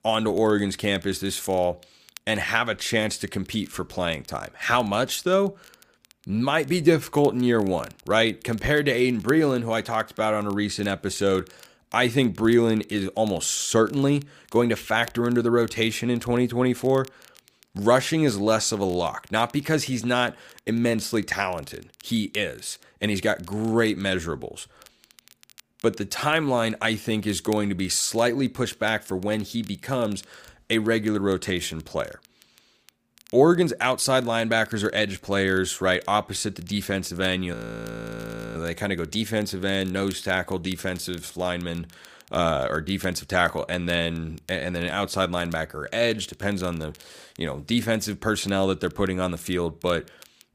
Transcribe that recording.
onto Oregon's campus this fall and have a chance to compete for playing time. How much though? Might be difficult in year one, right? Compared to Aiden Breeland, who I talked about on a recent episode, I think Breeland is almost certainly going to factor into the rotation in 2024. Rushing is less of a lock, not because he's not immensely talented. He is, and he's got great measurables. But the timeline, I think, is going to be slightly pushed back for when he becomes a regular rotation player. Oregon's outside linebackers are edge players, right? Opposite the defensive end, you know, they kind of go defensive end, nose tackle, defensive lineman, uh, or defensive tackle. And then and then an outside linebacker edge depends on the, you know, defensive personnel that they're putting on the field. But